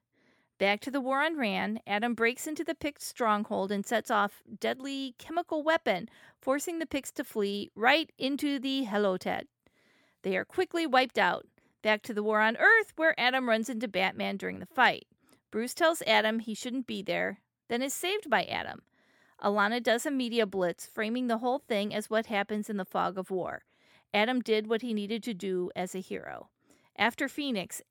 back to the war on ran, adam breaks into the picts' stronghold and sets off deadly chemical weapon, forcing the picts to flee right into the helotet. they are quickly wiped out. back to the war on earth, where adam runs into batman during the fight. bruce tells adam he shouldn't be there, then is saved by adam. alana does a media blitz, framing the whole thing as what happens in the fog of war. adam did what he needed to do as a hero. after phoenix,